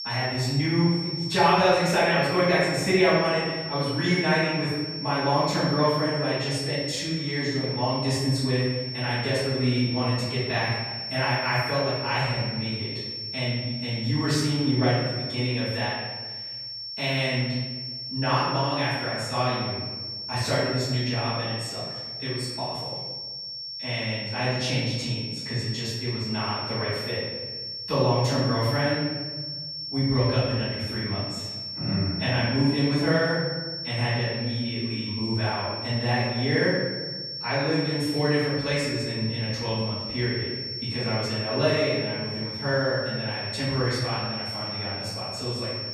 I had this new job that I was excited. I was going back to the city I wanted. I was reuniting with my long term girlfriend who I had just spent two years doing long distance with and I desperately wanted to get back and I, I felt like I had made it. And, and you were seeing me right at the beginning of that and not long after i saw you i started this new job and it sucked it was awful and i had to change teams because it just it was not the right fit the long-term girlfriend we broke up in under three months mm. and i moved in with her and had to immediately move out and that year i lived in four different places in in a 12 month period because I was in LA and then I moved in with her and then I had a temporary spot and then I finally got a spot. So it was like,